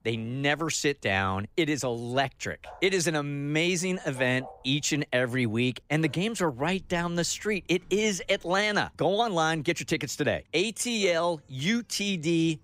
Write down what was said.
They never sit down. It is electric. It is an amazing event each and every week. And the games are right down the street. It is Atlanta. Go online, get your tickets today.